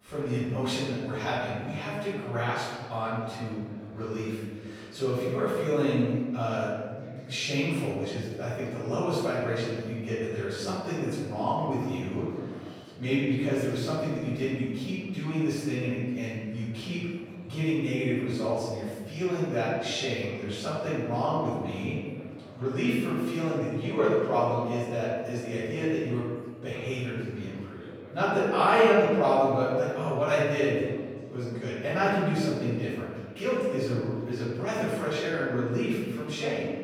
from the emotion that we're having we have to grasp onto relief so if you are feeling uh, shameful which is I think the lowest vibration that you can get that there is something that's wrong with you maybe because there was something that you did and you keep doing this thing and it, and you keep getting negative results and you're feeling that shame there's something wrong with me relief from feeling that you are the problem is that is the idea that your behavior can be improved not that I am the problem but like oh what I did. Wasn't good, and I can do something different. Guilt is a, is a breath of fresh air and relief from shame.